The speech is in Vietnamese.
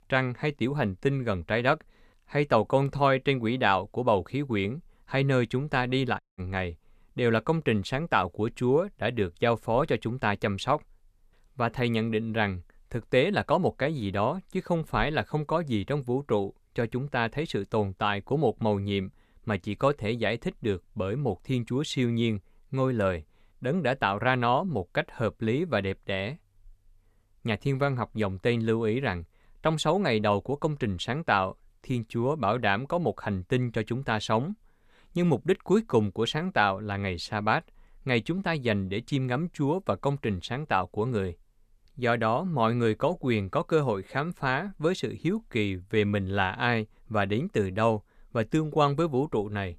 trăng hay tiểu hành tinh gần trái đất, hay tàu con thoi trên quỹ đạo của bầu khí quyển hay nơi chúng ta đi lại hàng ngày đều là công trình sáng tạo của Chúa đã được giao phó cho chúng ta chăm sóc. Và Thầy nhận định rằng thực tế là có một cái gì đó chứ không phải là không có gì trong vũ trụ cho chúng ta thấy sự tồn tại của một màu nhiệm mà chỉ có thể giải thích được bởi một Thiên Chúa siêu nhiên, ngôi lời, đấng đã tạo ra nó một cách hợp lý và đẹp đẽ. Nhà thiên văn học dòng tên lưu ý rằng, trong sáu ngày đầu của công trình sáng tạo, Thiên Chúa bảo đảm có một hành tinh cho chúng ta sống, nhưng mục đích cuối cùng của sáng tạo là ngày sabat ngày chúng ta dành để chiêm ngắm chúa và công trình sáng tạo của người do đó mọi người có quyền có cơ hội khám phá với sự hiếu kỳ về mình là ai và đến từ đâu và tương quan với vũ trụ này